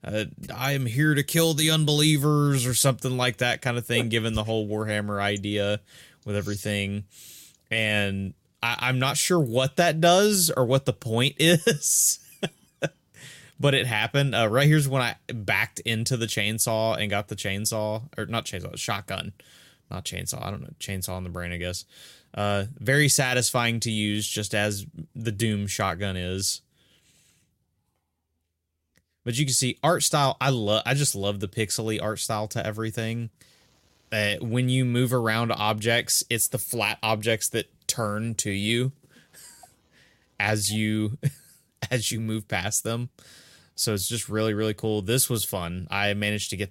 i am here to kill the unbelievers or something like that kind of thing given the whole warhammer idea with everything and I'm not sure what that does or what the point is, but it happened. uh, Right here's when I backed into the chainsaw and got the chainsaw, or not chainsaw, shotgun, not chainsaw. I don't know chainsaw in the brain. I guess. Uh, very satisfying to use, just as the Doom shotgun is. But you can see art style. I love. I just love the pixely art style to everything. Uh, when you move around objects, it's the flat objects that turn to you as you as you move past them so it's just really really cool this was fun i managed to